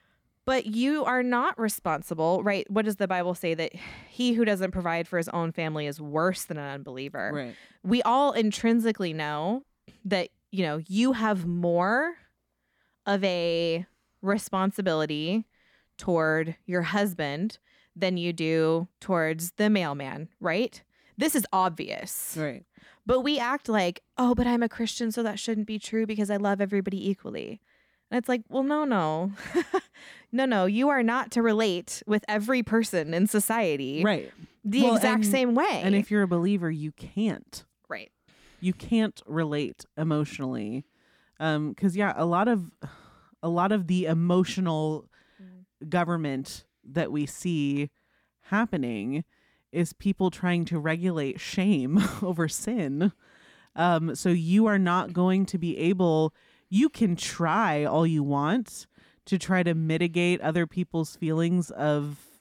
But you are not responsible, right? What does the Bible say that he who doesn't provide for his own family is worse than an unbeliever? Right. We all intrinsically know that you know you have more of a responsibility toward your husband than you do towards the mailman, right? This is obvious, right? But we act like, oh, but I'm a Christian, so that shouldn't be true because I love everybody equally it's like well no no no no you are not to relate with every person in society right the well, exact and, same way and if you're a believer you can't right you can't relate emotionally um cuz yeah a lot of a lot of the emotional government that we see happening is people trying to regulate shame over sin um so you are not going to be able you can try all you want to try to mitigate other people's feelings of